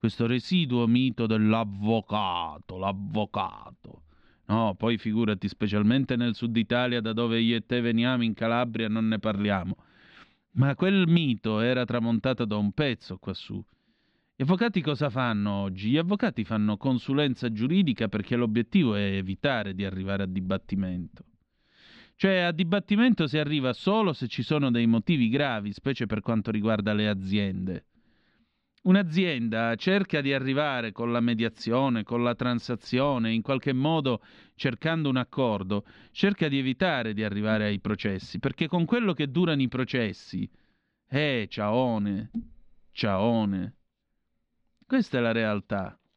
residuo mito dell'avvocato, l'avvocato. No, poi figurati specialmente nel sud Italia da dove io e te veniamo in Calabria non ne parliamo. Ma quel mito era tramontato da un pezzo quassù. Gli avvocati cosa fanno oggi? Gli avvocati fanno consulenza giuridica perché l'obiettivo è evitare di arrivare a dibattimento. Cioè, a dibattimento si arriva solo se ci sono dei motivi gravi, specie per quanto riguarda le aziende. Un'azienda cerca di arrivare con la mediazione, con la transazione, in qualche modo cercando un accordo, cerca di evitare di arrivare ai processi, perché con quello che durano i processi. Eh, ciaone, ciaone. Questa è la realtà.